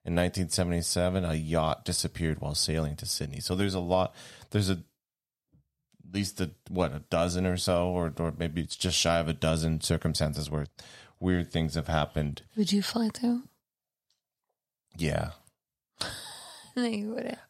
a yacht disappeared while sailing to Sydney. So there's a lot. There's a, at least a, what a dozen or so, or or maybe it's just shy of a dozen circumstances where weird things have happened. Would you fly through? Yeah. I mean, 19, the